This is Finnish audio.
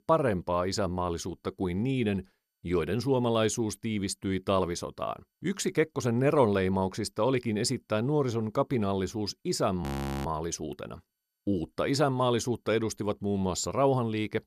parempaa isänmaallisuutta kuin niiden, joiden suomalaisuus tiivistyi talvisotaan. Yksi Kekkosen neronleimauksista olikin esittää nuorison kapinallisuus isänmaallisuutena. Uutta isänmaallisuutta edustivat muun mm. muassa rauhanliike